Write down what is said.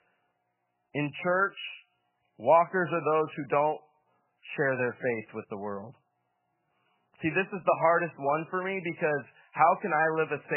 In church, walkers are those who don't share their faith with the world. See, this is the hardest one for me because how can I live a